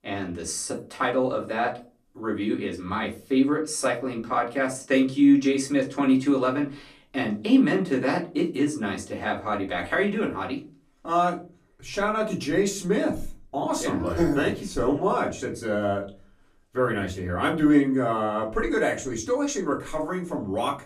and the s- title of that review is my favorite cycling podcast thank you jay smith 2211 and amen to that it is nice to have hottie back how are you doing hottie uh shout out to jay smith awesome yeah. buddy thank you so much that's uh very nice to hear i'm doing uh pretty good actually still actually recovering from rock